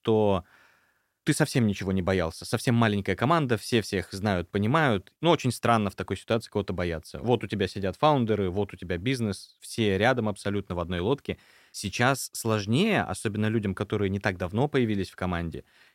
ты совсем ничего не боялся. Совсем маленькая команда, все всех знают, понимают. Но ну, очень странно в такой ситуации кого-то бояться. Вот у тебя сидят фаундеры, вот у тебя бизнес, все рядом, абсолютно в одной лодке. Сейчас сложнее, особенно людям, которые не так давно появились в команде.